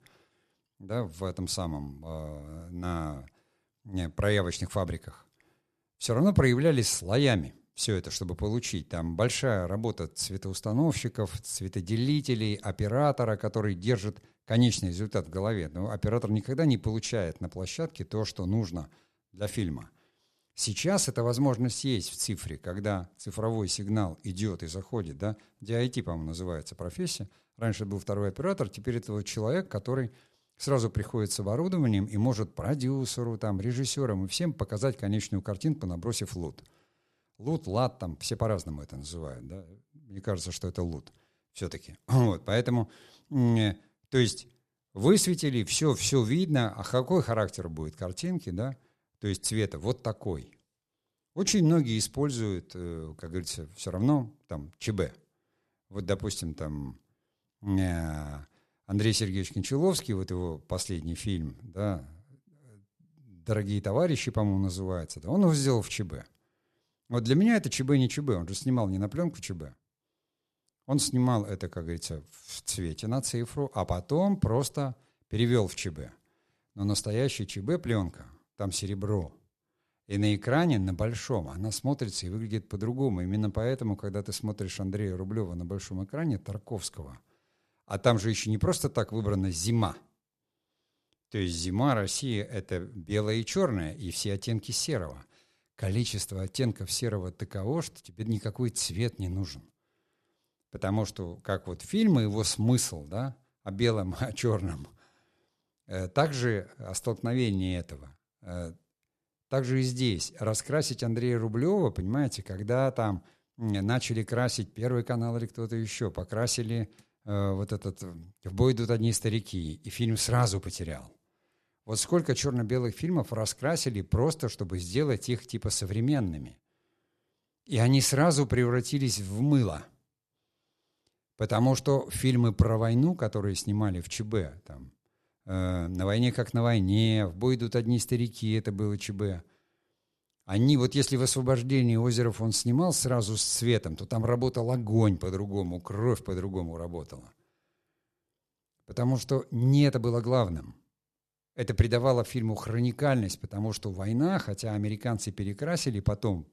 да, в этом самом э, на не, проявочных фабриках. Все равно проявлялись слоями все это, чтобы получить. Там большая работа цветоустановщиков, цветоделителей, оператора, который держит конечный результат в голове. Но оператор никогда не получает на площадке то, что нужно для фильма. Сейчас эта возможность есть в цифре, когда цифровой сигнал идет и заходит. Да? ДИТ, по-моему, называется профессия. Раньше это был второй оператор, теперь это вот человек, который сразу приходит с оборудованием и может продюсеру, там, режиссерам и всем показать конечную картинку, набросив лот. Лут, лад, там все по-разному это называют. Да? Мне кажется, что это лут все-таки. Вот, поэтому, то есть, высветили, все, все видно. А какой характер будет картинки, да? То есть, цвета вот такой. Очень многие используют, как говорится, все равно, там, ЧБ. Вот, допустим, там, Андрей Сергеевич Кончаловский, вот его последний фильм, да, «Дорогие товарищи», по-моему, называется, да? он его сделал в ЧБ. Вот для меня это ЧБ не ЧБ. Он же снимал не на пленку ЧБ. Он снимал это, как говорится, в цвете на цифру, а потом просто перевел в ЧБ. Но настоящая ЧБ пленка, там серебро. И на экране, на большом, она смотрится и выглядит по-другому. Именно поэтому, когда ты смотришь Андрея Рублева на большом экране Тарковского, а там же еще не просто так выбрана зима. То есть зима России – это белое и черное, и все оттенки серого количество оттенков серого таково, что тебе никакой цвет не нужен. Потому что, как вот фильм и его смысл, да, о белом, о черном, также о столкновении этого. Также и здесь раскрасить Андрея Рублева, понимаете, когда там начали красить первый канал или кто-то еще, покрасили вот этот, в бой идут одни старики, и фильм сразу потерял. Вот сколько черно-белых фильмов раскрасили просто, чтобы сделать их типа современными, и они сразу превратились в мыло, потому что фильмы про войну, которые снимали в ЧБ, там э, на войне как на войне, в бой идут одни старики, это было ЧБ. Они вот если в освобождении Озеров он снимал сразу с цветом, то там работал огонь по-другому, кровь по-другому работала, потому что не это было главным. Это придавало фильму хроникальность, потому что война, хотя американцы перекрасили потом